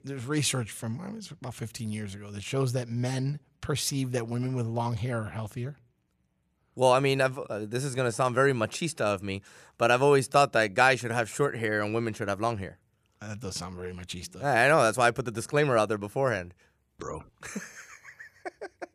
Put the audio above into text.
research from was about 15 years ago that shows that men perceive that women with long hair are healthier? Well, I mean, I've, uh, this is going to sound very machista of me, but I've always thought that guys should have short hair and women should have long hair. That does sound very machista. I know that's why I put the disclaimer out there beforehand, bro.